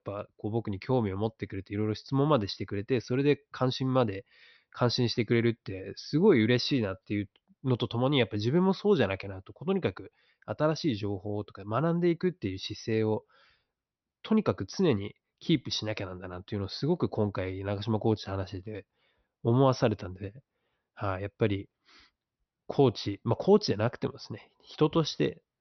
ぱこう僕に興味を持ってくれて、いろいろ質問までしてくれて、それで関心まで、関心してくれるって、すごい嬉しいなっていうのとともに、やっぱり自分もそうじゃなきゃなと,と、とにかく新しい情報とか学んでいくっていう姿勢を、とにかく常にキープしなきゃなんだなっていうのをすごく今回長島コーチの話で思わされたんで、あやっぱりコーチ、まあ、コーチじゃなくてもですね、人として